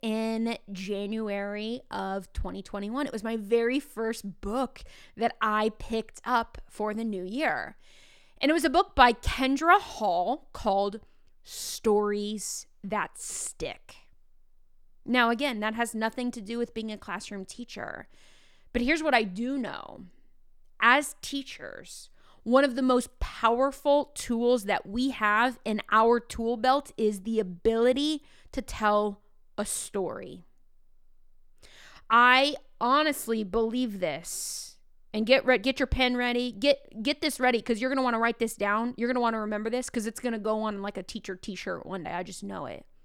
in January of 2021. It was my very first book that I picked up for the new year. And it was a book by Kendra Hall called Stories. That stick. Now, again, that has nothing to do with being a classroom teacher. But here's what I do know as teachers, one of the most powerful tools that we have in our tool belt is the ability to tell a story. I honestly believe this and get re- get your pen ready get get this ready cuz you're going to want to write this down you're going to want to remember this cuz it's going to go on like a teacher t-shirt one day i just know it